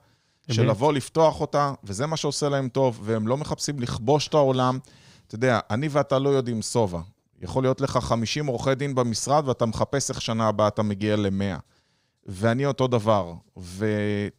של evet. לבוא לפתוח אותה, וזה מה שעושה להם טוב, והם לא מחפשים לכבוש את העולם. אתה יודע, אני ואתה לא יודעים שובע. יכול להיות לך 50 עורכי דין במשרד, ואתה מחפש איך שנה הבאה אתה מגיע ל-100. ואני אותו דבר.